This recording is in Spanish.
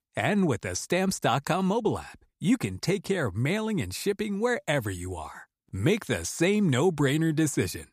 and with the Stamps.com mobile app. You can take care of mailing and shipping wherever you are. Make the same no brainer decision